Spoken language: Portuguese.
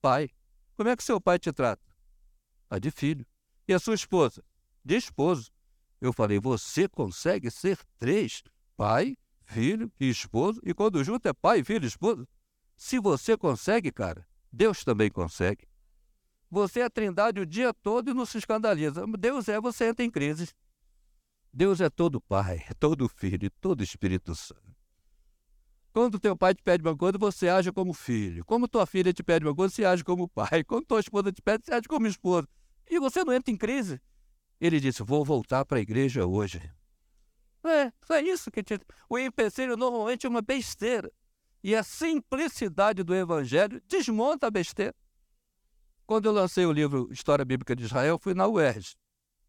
Pai, como é que seu pai te trata? A de filho. E a sua esposa? De esposo. Eu falei, você consegue ser três? Pai, filho e esposo? E quando junto é pai, filho, esposo? Se você consegue, cara, Deus também consegue. Você é a trindade o dia todo e não se escandaliza. Deus é, você entra em crise. Deus é todo Pai, é todo Filho e todo Espírito Santo. Quando teu pai te pede uma coisa, você age como filho. Como tua filha te pede uma coisa, você age como pai. Quando tua esposa te pede, você age como esposa. E você não entra em crise. Ele disse: Vou voltar para a igreja hoje. É, só é isso que tinha. Te... O empecilho normalmente é uma besteira. E a simplicidade do Evangelho desmonta a besteira. Quando eu lancei o livro História Bíblica de Israel, fui na UERJ,